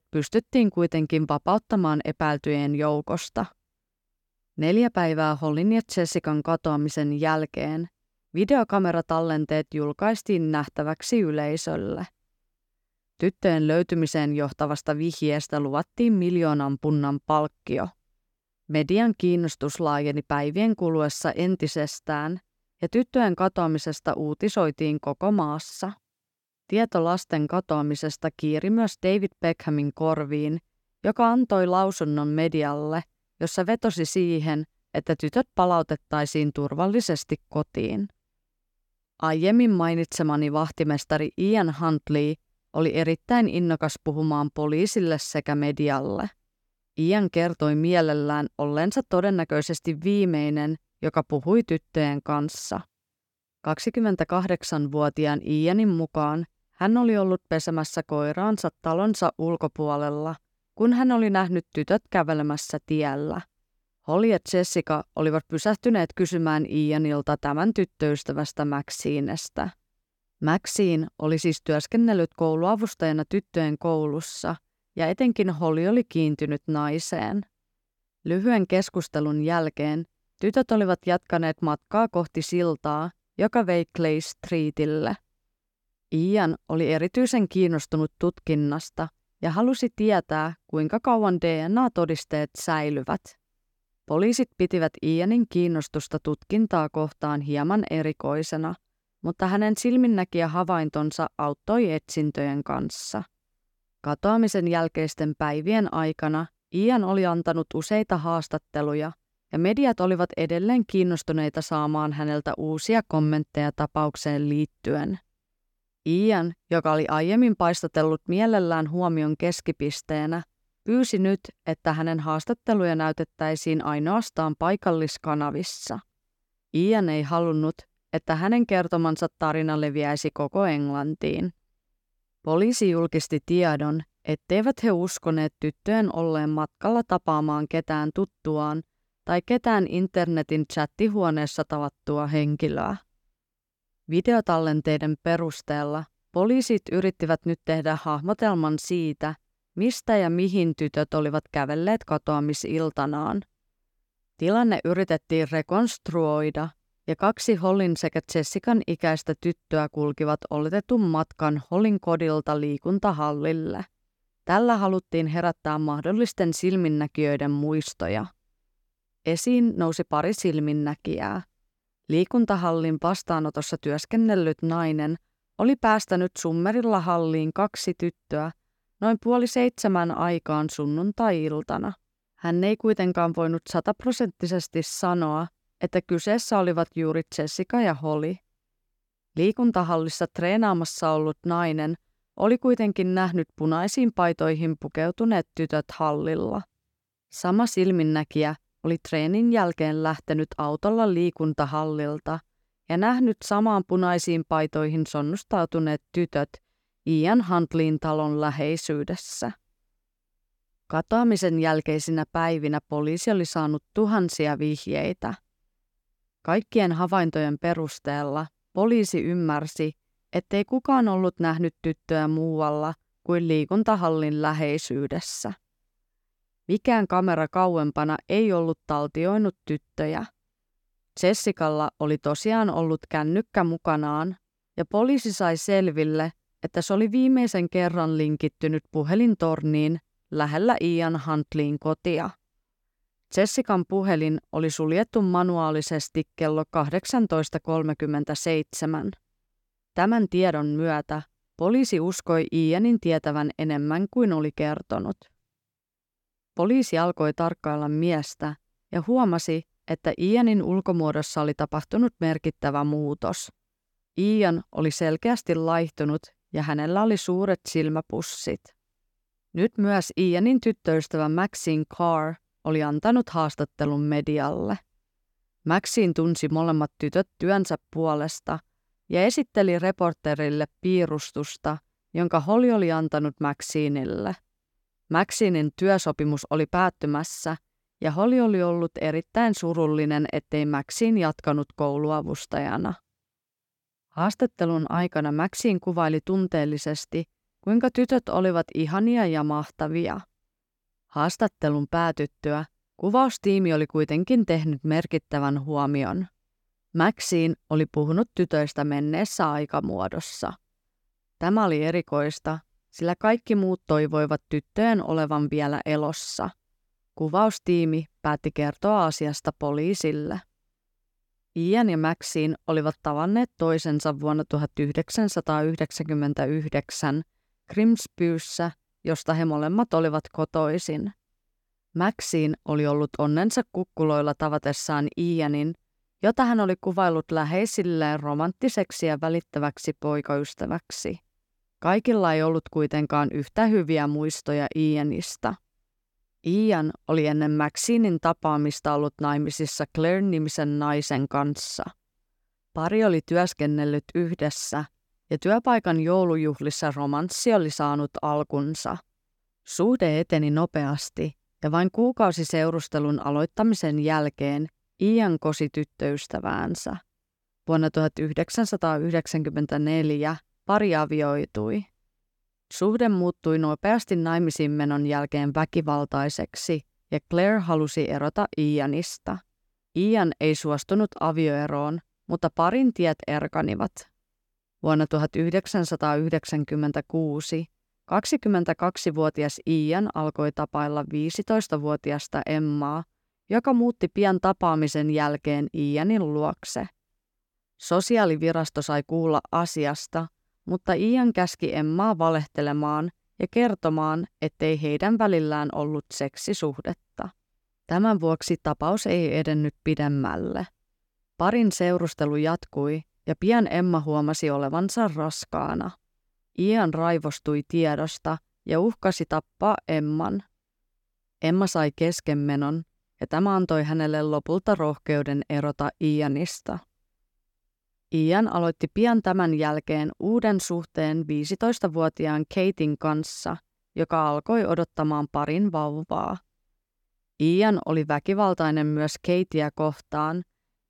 pystyttiin kuitenkin vapauttamaan epäiltyjen joukosta. Neljä päivää Hollin ja Jessican katoamisen jälkeen videokameratallenteet julkaistiin nähtäväksi yleisölle. Tyttöjen löytymiseen johtavasta vihjeestä luvattiin miljoonan punnan palkkio. Median kiinnostus laajeni päivien kuluessa entisestään ja tyttöjen katoamisesta uutisoitiin koko maassa. Tietolasten katoamisesta kiiri myös David Beckhamin korviin, joka antoi lausunnon medialle, jossa vetosi siihen, että tytöt palautettaisiin turvallisesti kotiin. Aiemmin mainitsemani vahtimestari Ian Huntley oli erittäin innokas puhumaan poliisille sekä medialle. Ian kertoi mielellään ollensa todennäköisesti viimeinen, joka puhui tyttöjen kanssa. 28-vuotiaan Ianin mukaan hän oli ollut pesemässä koiraansa talonsa ulkopuolella, kun hän oli nähnyt tytöt kävelemässä tiellä. Holly ja Jessica olivat pysähtyneet kysymään Ianilta tämän tyttöystävästä Maxinesta. Maxine oli siis työskennellyt kouluavustajana tyttöjen koulussa – ja etenkin Holly oli kiintynyt naiseen. Lyhyen keskustelun jälkeen tytöt olivat jatkaneet matkaa kohti siltaa, joka vei Clay Streetille. Ian oli erityisen kiinnostunut tutkinnasta ja halusi tietää, kuinka kauan DNA-todisteet säilyvät. Poliisit pitivät Ianin kiinnostusta tutkintaa kohtaan hieman erikoisena, mutta hänen silminnäkijä havaintonsa auttoi etsintöjen kanssa katoamisen jälkeisten päivien aikana Ian oli antanut useita haastatteluja ja mediat olivat edelleen kiinnostuneita saamaan häneltä uusia kommentteja tapaukseen liittyen. Ian, joka oli aiemmin paistatellut mielellään huomion keskipisteenä, pyysi nyt, että hänen haastatteluja näytettäisiin ainoastaan paikalliskanavissa. Ian ei halunnut, että hänen kertomansa tarina leviäisi koko Englantiin. Poliisi julkisti tiedon, etteivät he uskoneet tyttöön olleen matkalla tapaamaan ketään tuttuaan tai ketään internetin chattihuoneessa tavattua henkilöä. Videotallenteiden perusteella poliisit yrittivät nyt tehdä hahmotelman siitä, mistä ja mihin tytöt olivat kävelleet katoamisiltanaan. Tilanne yritettiin rekonstruoida. Ja kaksi Hollin sekä Jessican ikäistä tyttöä kulkivat oletetun matkan Hollin kodilta liikuntahallille. Tällä haluttiin herättää mahdollisten silminnäkijöiden muistoja. Esiin nousi pari silminnäkijää. Liikuntahallin vastaanotossa työskennellyt nainen oli päästänyt summerilla halliin kaksi tyttöä noin puoli seitsemän aikaan sunnuntai-iltana. Hän ei kuitenkaan voinut sataprosenttisesti sanoa, että kyseessä olivat juuri Jessica ja Holly. Liikuntahallissa treenaamassa ollut nainen oli kuitenkin nähnyt punaisiin paitoihin pukeutuneet tytöt hallilla. Sama silminnäkiä oli treenin jälkeen lähtenyt autolla liikuntahallilta ja nähnyt samaan punaisiin paitoihin sonnustautuneet tytöt Ian Hantliin talon läheisyydessä. Kataamisen jälkeisinä päivinä poliisi oli saanut tuhansia vihjeitä. Kaikkien havaintojen perusteella poliisi ymmärsi, ettei kukaan ollut nähnyt tyttöä muualla kuin liikuntahallin läheisyydessä. Mikään kamera kauempana ei ollut taltioinut tyttöjä. Sessikalla oli tosiaan ollut kännykkä mukanaan ja poliisi sai selville, että se oli viimeisen kerran linkittynyt puhelin puhelintorniin lähellä Ian Huntlin kotia. Jessican puhelin oli suljettu manuaalisesti kello 18.37. Tämän tiedon myötä poliisi uskoi Ianin tietävän enemmän kuin oli kertonut. Poliisi alkoi tarkkailla miestä ja huomasi, että Ianin ulkomuodossa oli tapahtunut merkittävä muutos. Ian oli selkeästi laihtunut ja hänellä oli suuret silmäpussit. Nyt myös Ianin tyttöystävä Maxine Carr oli antanut haastattelun medialle. Maxin tunsi molemmat tytöt työnsä puolesta ja esitteli reporterille piirustusta, jonka Holly oli antanut Maxinelle. Maxinin työsopimus oli päättymässä ja Holly oli ollut erittäin surullinen, ettei Maxin jatkanut kouluavustajana. Haastattelun aikana Maxin kuvaili tunteellisesti, kuinka tytöt olivat ihania ja mahtavia. Haastattelun päätyttyä kuvaustiimi oli kuitenkin tehnyt merkittävän huomion. Maxiin oli puhunut tytöistä menneessä aikamuodossa. Tämä oli erikoista, sillä kaikki muut toivoivat tyttöjen olevan vielä elossa. Kuvaustiimi päätti kertoa asiasta poliisille. Ian ja Maxiin olivat tavanneet toisensa vuonna 1999 Krimsbyyssä josta he molemmat olivat kotoisin. Maxiin oli ollut onnensa kukkuloilla tavatessaan Ianin, jota hän oli kuvaillut läheisilleen romanttiseksi ja välittäväksi poikaystäväksi. Kaikilla ei ollut kuitenkaan yhtä hyviä muistoja Ianista. Ian oli ennen Maxiinin tapaamista ollut naimisissa Claire-nimisen naisen kanssa. Pari oli työskennellyt yhdessä ja työpaikan joulujuhlissa romanssi oli saanut alkunsa. Suhde eteni nopeasti ja vain kuukausi seurustelun aloittamisen jälkeen Iian kosi tyttöystäväänsä. Vuonna 1994 pari avioitui. Suhde muuttui nopeasti naimisiin menon jälkeen väkivaltaiseksi ja Claire halusi erota Ianista. Ian ei suostunut avioeroon, mutta parin tiet erkanivat Vuonna 1996 22-vuotias Ian alkoi tapailla 15-vuotiasta Emmaa, joka muutti pian tapaamisen jälkeen Ianin luokse. Sosiaalivirasto sai kuulla asiasta, mutta Ian käski Emmaa valehtelemaan ja kertomaan, ettei heidän välillään ollut seksisuhdetta. Tämän vuoksi tapaus ei edennyt pidemmälle. Parin seurustelu jatkui. Ja pian Emma huomasi olevansa raskaana. Ian raivostui tiedosta ja uhkasi tappaa Emman. Emma sai keskenmenon, ja tämä antoi hänelle lopulta rohkeuden erota Ianista. Ian aloitti pian tämän jälkeen uuden suhteen 15-vuotiaan Keitin kanssa, joka alkoi odottamaan parin vauvaa. Ian oli väkivaltainen myös Keitiä kohtaan